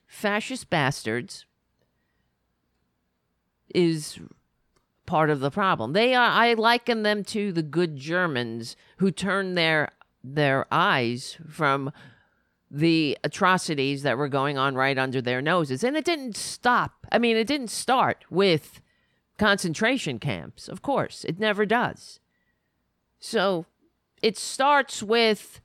fascist bastards, is part of the problem. They are, I liken them to the good Germans who turned their their eyes from the atrocities that were going on right under their noses. And it didn't stop. I mean, it didn't start with concentration camps. Of course, it never does. So it starts with